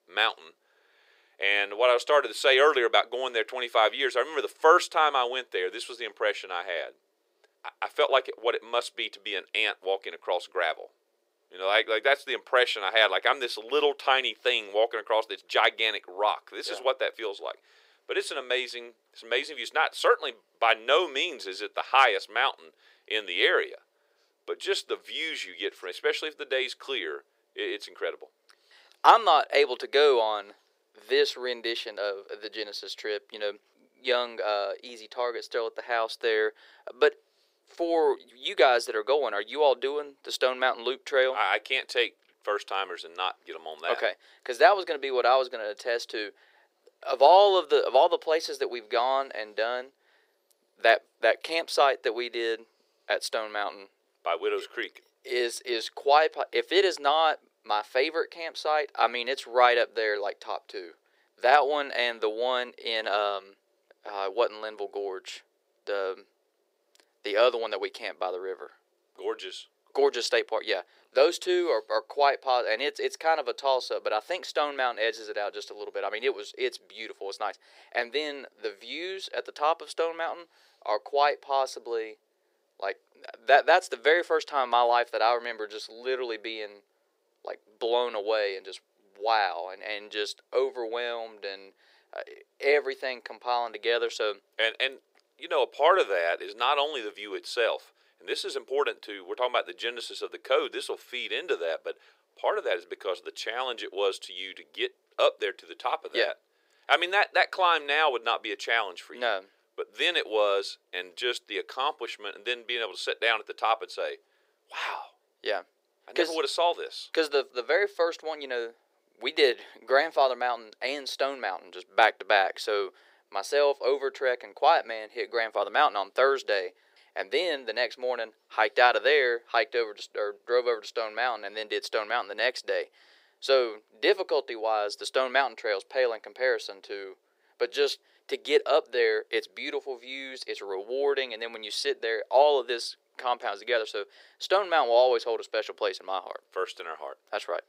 mountain and what i started to say earlier about going there 25 years i remember the first time i went there this was the impression i had i felt like what it must be to be an ant walking across gravel you know like like that's the impression I had like I'm this little tiny thing walking across this gigantic rock. This yeah. is what that feels like. But it's an amazing it's an amazing view. It's not certainly by no means is it the highest mountain in the area. But just the views you get from especially if the day's clear, it's incredible. I'm not able to go on this rendition of the Genesis trip, you know, young uh, Easy Target still at the house there, but for you guys that are going, are you all doing the Stone Mountain Loop Trail? I can't take first timers and not get them on that. Okay, because that was going to be what I was going to attest to. Of all of the of all the places that we've gone and done, that that campsite that we did at Stone Mountain by Widow's Creek is is quite. If it is not my favorite campsite, I mean it's right up there, like top two. That one and the one in um uh, what in Linville Gorge, the the other one that we camped by the river. gorgeous gorgeous state park yeah those two are, are quite pos- and it's it's kind of a toss up but i think stone mountain edges it out just a little bit i mean it was it's beautiful it's nice and then the views at the top of stone mountain are quite possibly like that that's the very first time in my life that i remember just literally being like blown away and just wow and and just overwhelmed and uh, everything compiling together so and and. You know, a part of that is not only the view itself, and this is important to, we're talking about the genesis of the code. This will feed into that, but part of that is because of the challenge it was to you to get up there to the top of that. Yeah. I mean, that, that climb now would not be a challenge for you. No. But then it was, and just the accomplishment, and then being able to sit down at the top and say, wow. Yeah. I never would have saw this. Because the, the very first one, you know, we did Grandfather Mountain and Stone Mountain just back to back. So, Myself, Overtrek, and Quiet Man hit Grandfather Mountain on Thursday, and then the next morning hiked out of there, hiked over, or drove over to Stone Mountain, and then did Stone Mountain the next day. So, difficulty-wise, the Stone Mountain trails pale in comparison to, but just to get up there, it's beautiful views, it's rewarding, and then when you sit there, all of this compounds together. So, Stone Mountain will always hold a special place in my heart, first in our heart. That's right.